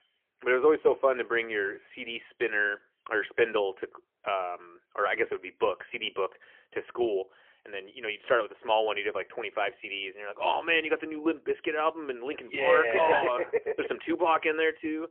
But it was always so fun to bring your CD spinner or spindle to, um, or I guess it would be book, CD book to school. And then, you know, you'd start with a small one. You'd have like 25 CDs. And you're like, oh, man, you got the new Limp Bizkit album in Lincoln yeah. Park. Oh, there's some Tupac in there, too.